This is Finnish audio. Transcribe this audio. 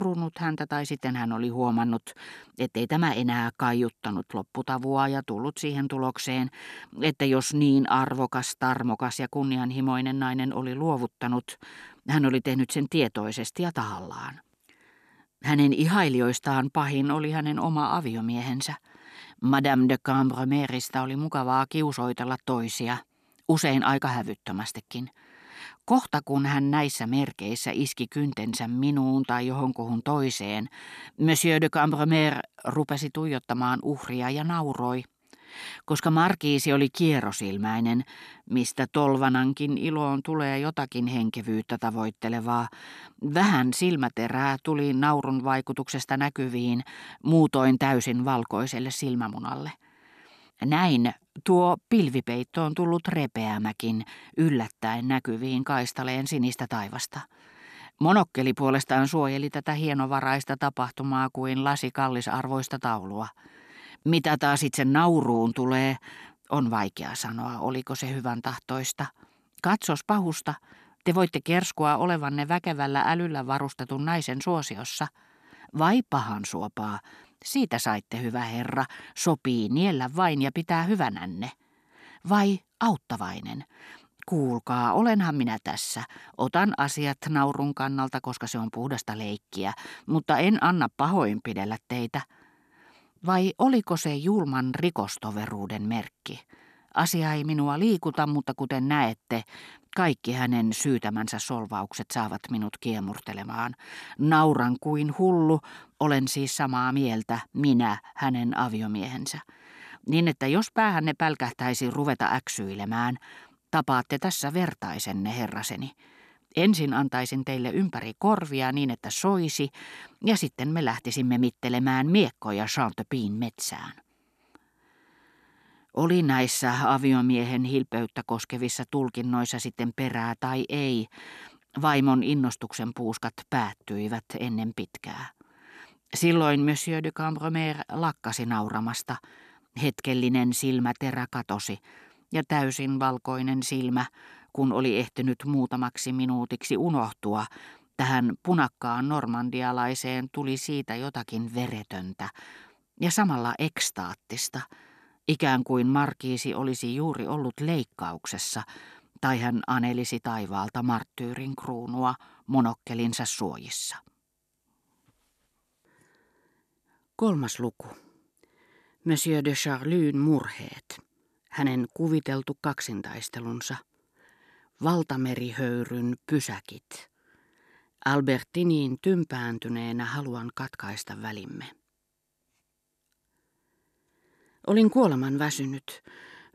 häntä tai sitten hän oli huomannut, ettei tämä enää kaiuttanut lopputavua ja tullut siihen tulokseen, että jos niin arvokas, tarmokas ja kunnianhimoinen nainen oli luovuttanut, hän oli tehnyt sen tietoisesti ja tahallaan. Hänen ihailijoistaan pahin oli hänen oma aviomiehensä. Madame de Cambromeristä oli mukavaa kiusoitella toisia, usein aika hävyttömästikin kohta kun hän näissä merkeissä iski kyntensä minuun tai johonkohun toiseen, Monsieur de Cambromer rupesi tuijottamaan uhria ja nauroi. Koska markiisi oli kierosilmäinen, mistä tolvanankin iloon tulee jotakin henkevyyttä tavoittelevaa, vähän silmäterää tuli naurun vaikutuksesta näkyviin muutoin täysin valkoiselle silmämunalle. Näin Tuo pilvipeitto on tullut repeämäkin, yllättäen näkyviin kaistaleen sinistä taivasta. Monokkeli puolestaan suojeli tätä hienovaraista tapahtumaa kuin lasi taulua. Mitä taas itse nauruun tulee, on vaikea sanoa, oliko se hyvän tahtoista. Katsos pahusta, te voitte kerskua olevanne väkevällä älyllä varustetun naisen suosiossa. Vai pahan suopaa, siitä saitte hyvä herra, sopii niellä vain ja pitää hyvänänne. Vai auttavainen, kuulkaa, olenhan minä tässä, otan asiat naurun kannalta, koska se on puhdasta leikkiä, mutta en anna pahoin pidellä teitä. Vai oliko se julman rikostoveruuden merkki? Asia ei minua liikuta, mutta kuten näette, kaikki hänen syytämänsä solvaukset saavat minut kiemurtelemaan. Nauran kuin hullu, olen siis samaa mieltä minä hänen aviomiehensä. Niin että jos päähänne pälkähtäisi ruveta äksyilemään, tapaatte tässä vertaisenne, herraseni. Ensin antaisin teille ympäri korvia niin, että soisi, ja sitten me lähtisimme mittelemään miekkoja Chantepin metsään. Oli näissä aviomiehen hilpeyttä koskevissa tulkinnoissa sitten perää tai ei, vaimon innostuksen puuskat päättyivät ennen pitkää. Silloin Monsieur de Cambromère lakkasi nauramasta. Hetkellinen silmä terä katosi ja täysin valkoinen silmä, kun oli ehtynyt muutamaksi minuutiksi unohtua tähän punakkaan normandialaiseen, tuli siitä jotakin veretöntä ja samalla ekstaattista. Ikään kuin markiisi olisi juuri ollut leikkauksessa, tai hän anelisi taivaalta marttyyrin kruunua monokkelinsa suojissa. Kolmas luku. Monsieur de Charline murheet. Hänen kuviteltu kaksintaistelunsa. Valtameri höyryn pysäkit. Albertiniin tympääntyneenä haluan katkaista välimme. Olin kuoleman väsynyt